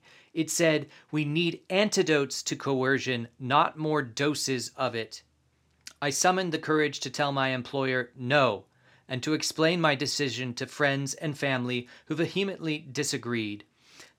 It said, we need antidotes to coercion, not more doses of it. I summoned the courage to tell my employer no, and to explain my decision to friends and family who vehemently disagreed.